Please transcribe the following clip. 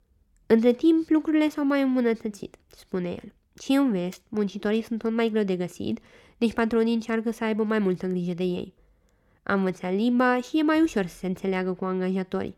Între timp, lucrurile s-au mai îmbunătățit, spune el. Și în vest, muncitorii sunt tot mai greu de găsit, deci patronii încearcă să aibă mai multă grijă de ei a învățat limba și e mai ușor să se înțeleagă cu angajatorii.